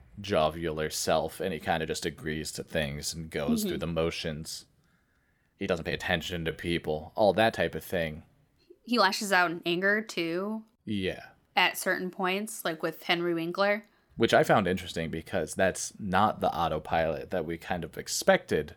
jovial self, and he kind of just agrees to things and goes mm-hmm. through the motions. He doesn't pay attention to people, all that type of thing. He lashes out in anger, too. Yeah. At certain points, like with Henry Winkler. Which I found interesting because that's not the autopilot that we kind of expected.